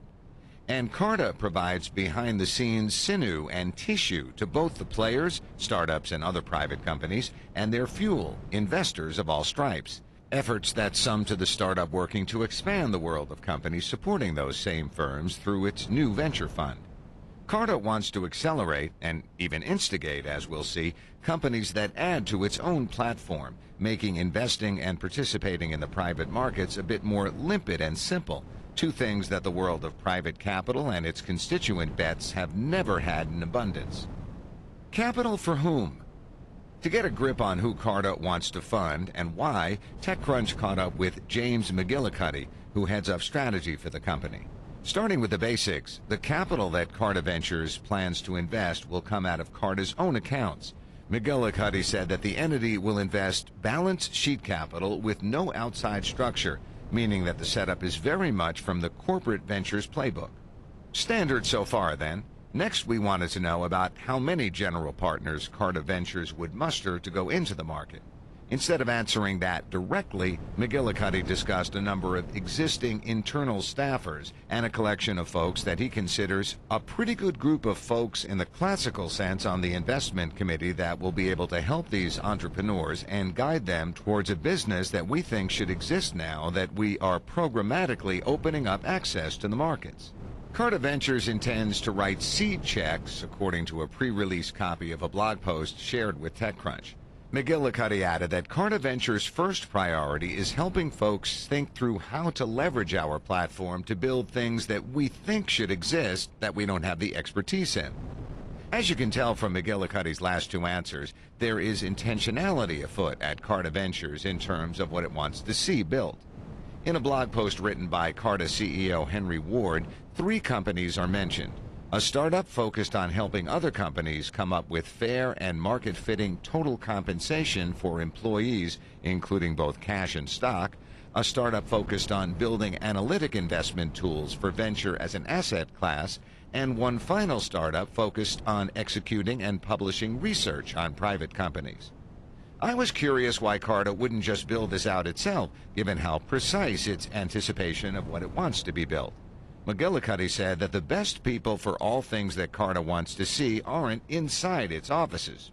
And Carta provides behind the scenes sinew and tissue to both the players, startups, and other private companies, and their fuel, investors of all stripes. Efforts that sum to the startup working to expand the world of companies supporting those same firms through its new venture fund. Carta wants to accelerate and even instigate, as we'll see, companies that add to its own platform, making investing and participating in the private markets a bit more limpid and simple, two things that the world of private capital and its constituent bets have never had in abundance. Capital for whom? To get a grip on who Carta wants to fund and why, TechCrunch caught up with James McGillicuddy, who heads up strategy for the company. Starting with the basics, the capital that Carta Ventures plans to invest will come out of Carta's own accounts. Miguel Cuddy said that the entity will invest balance sheet capital with no outside structure, meaning that the setup is very much from the corporate ventures playbook. Standard so far then. Next we wanted to know about how many general partners Carta Ventures would muster to go into the market. Instead of answering that directly, McGillicuddy discussed a number of existing internal staffers and a collection of folks that he considers a pretty good group of folks in the classical sense on the investment committee that will be able to help these entrepreneurs and guide them towards a business that we think should exist now that we are programmatically opening up access to the markets. Carta Ventures intends to write seed checks, according to a pre release copy of a blog post shared with TechCrunch. McGillicuddy added that Carta Ventures' first priority is helping folks think through how to leverage our platform to build things that we think should exist that we don't have the expertise in. As you can tell from McGillicuddy's last two answers, there is intentionality afoot at Carta Ventures in terms of what it wants to see built. In a blog post written by Carta CEO Henry Ward, three companies are mentioned. A startup focused on helping other companies come up with fair and market fitting total compensation for employees, including both cash and stock. A startup focused on building analytic investment tools for venture as an asset class. And one final startup focused on executing and publishing research on private companies. I was curious why Carta wouldn't just build this out itself, given how precise its anticipation of what it wants to be built. McGillicuddy said that the best people for all things that Carta wants to see aren't inside its offices.